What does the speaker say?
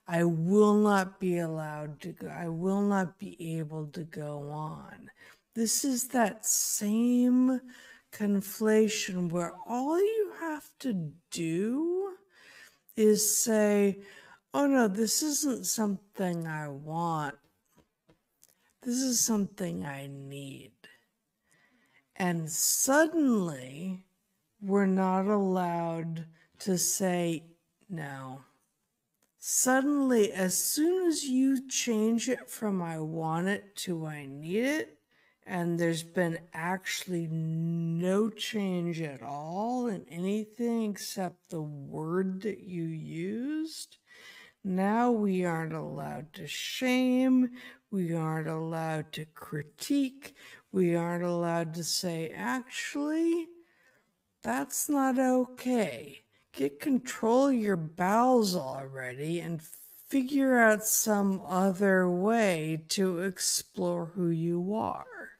I will not be allowed to go. I will not be able to go on. This is that same conflation where all you have to do is say, oh, no, this isn't something I want. This is something I need. And suddenly, we're not allowed to say, no. Suddenly, as soon as you change it from I want it to I need it, and there's been actually no change at all in anything except the word that you used. Now we aren't allowed to shame. We aren't allowed to critique. We aren't allowed to say, actually, that's not okay. Get control of your bowels already and figure out some other way to explore who you are.